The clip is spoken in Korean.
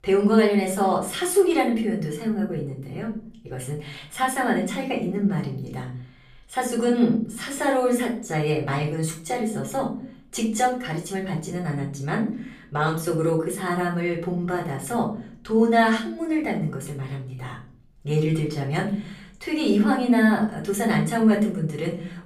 배움과 관련해서 사숙이라는 표현도 사용하고 있는데요. 이것은 사상와는 차이가 있는 말입니다 사숙은 사사로울 사자에 맑은 숙자를 써서 직접 가르침을 받지는 않았지만 마음속으로 그 사람을 본받아서 도나 학문을 닦는 것을 말합니다 예를 들자면 퇴계 이황이나 도산 안창호 같은 분들은